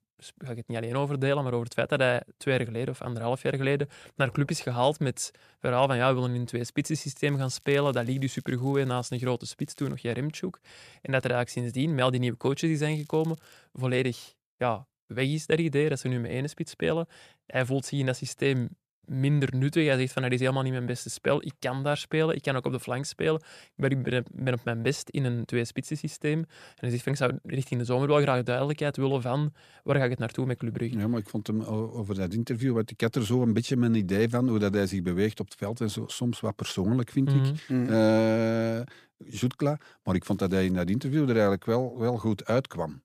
ga ik het niet alleen over delen, maar over het feit dat hij twee jaar geleden of anderhalf jaar geleden naar de club is gehaald met het verhaal van, ja, we willen in een tweespitsensysteem gaan spelen, dat liep super supergoed, en naast een grote spits toen nog Jerem Tjoek. En dat eigenlijk sindsdien, met al die nieuwe coaches die zijn gekomen, volledig ja, weg is dat idee dat ze nu met één spits spelen. Hij voelt zich in dat systeem minder nuttig, hij zegt van dat is helemaal niet mijn beste spel ik kan daar spelen, ik kan ook op de flank spelen ik ben op mijn best in een tweespitsensysteem en hij zegt van ik zou richting de zomer wel graag duidelijkheid willen van waar ga ik het naartoe met Club Ja maar ik vond hem over dat interview ik had er zo een beetje mijn idee van hoe dat hij zich beweegt op het veld en zo, soms wat persoonlijk vind mm-hmm. ik mm-hmm. uh, Jutkla, maar ik vond dat hij in dat interview er eigenlijk wel, wel goed uitkwam